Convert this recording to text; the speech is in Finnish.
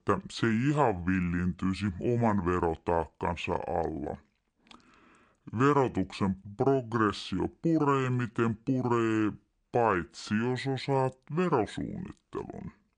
se ihan villintyisi oman verotaakkansa alla. Verotuksen progressio puree, miten puree, paitsi jos osaat verosuunnittelun.